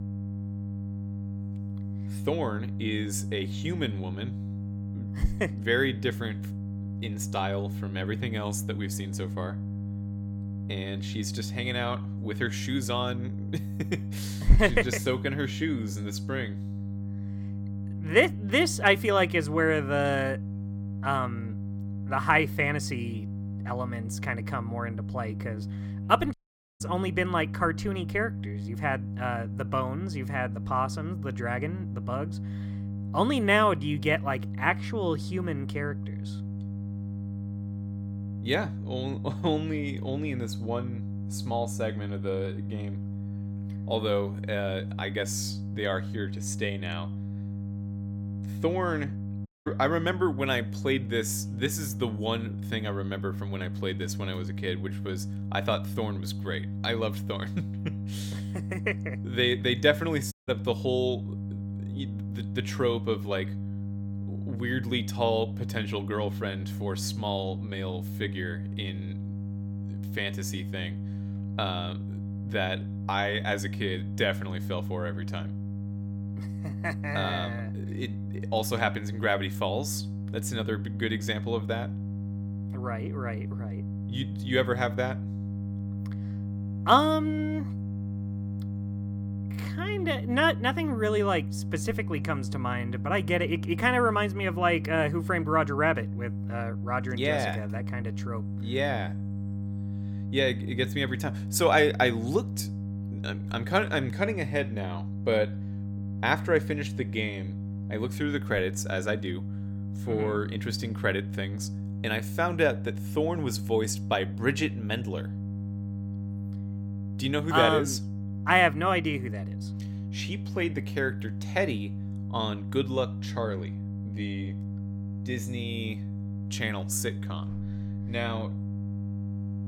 thorn is a human woman very different in style from everything else that we've seen so far and she's just hanging out with her shoes on she's just soaking her shoes in the spring this this i feel like is where the um... The high fantasy elements kind of come more into play because up until it's only been like cartoony characters. You've had uh, the bones, you've had the possums, the dragon, the bugs. Only now do you get like actual human characters. Yeah, only only in this one small segment of the game. Although uh, I guess they are here to stay now. Thorn i remember when i played this this is the one thing i remember from when i played this when i was a kid which was i thought thorn was great i loved thorn they, they definitely set up the whole the, the trope of like weirdly tall potential girlfriend for small male figure in fantasy thing uh, that i as a kid definitely fell for every time uh, it also happens in gravity falls that's another good example of that right right right you you ever have that um kind of not nothing really like specifically comes to mind but i get it it, it kind of reminds me of like uh who framed roger rabbit with uh roger and yeah. jessica that kind of trope yeah yeah it, it gets me every time so i i looked i'm kind I'm, cut, I'm cutting ahead now but after I finished the game, I looked through the credits, as I do, for mm-hmm. interesting credit things, and I found out that Thorne was voiced by Bridget Mendler. Do you know who that um, is? I have no idea who that is. She played the character Teddy on Good Luck Charlie, the Disney Channel sitcom. Now,